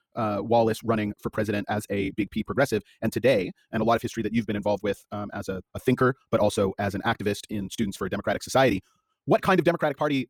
Uh Wallace running for president as a big P progressive and today, and a lot of history that you've been involved with um, as a, a thinker, but also as an activist in Students for a Democratic Society, what kind of Democratic Party